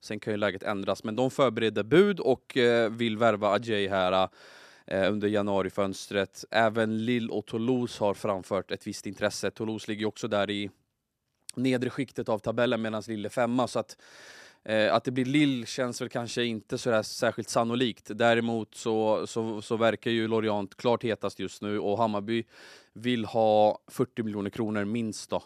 sen kan ju läget ändras. Men de förbereder bud och vill värva Adjei här under januarifönstret. Även Lille och Toulouse har framfört ett visst intresse. Toulouse ligger också där i nedre skiktet av tabellen medan Lille är femma. Så att att det blir Lill känns väl kanske inte så särskilt sannolikt. Däremot så, så, så verkar ju Lorient klart hetast just nu och Hammarby vill ha 40 miljoner kronor minst då